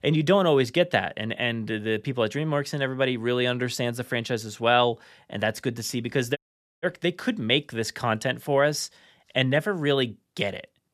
and you don't always get that. And and the people at DreamWorks and everybody really understands the franchise as well, and that's good to see because they're they could make this content for us and never really get it.